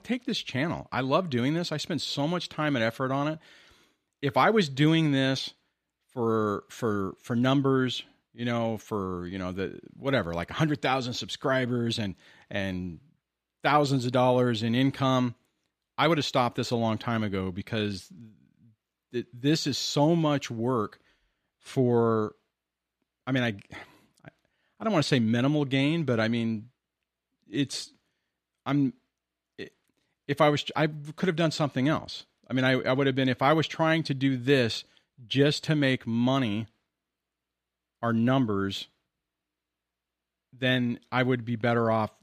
take this channel i love doing this i spend so much time and effort on it if i was doing this for for for numbers you know for you know the whatever like a hundred thousand subscribers and and thousands of dollars in income i would have stopped this a long time ago because th- this is so much work for i mean i I don't want to say minimal gain, but I mean, it's. I'm. If I was, I could have done something else. I mean, I I would have been if I was trying to do this just to make money. Or numbers. Then I would be better off